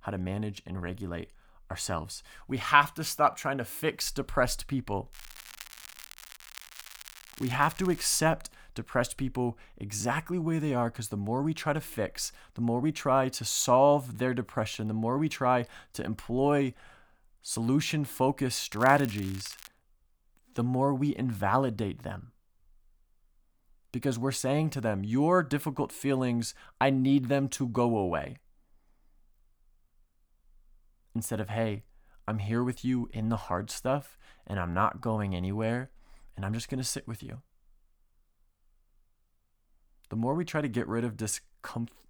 how to manage and regulate ourselves. We have to stop trying to fix depressed people. We have to accept depressed people exactly where they are because the more we try to fix, the more we try to solve their depression, the more we try to employ solution-focused strategies, the more we invalidate them. Because we're saying to them, your difficult feelings, I need them to go away. Instead of, hey, I'm here with you in the hard stuff and I'm not going anywhere. And I'm just gonna sit with you. The more we try to get rid of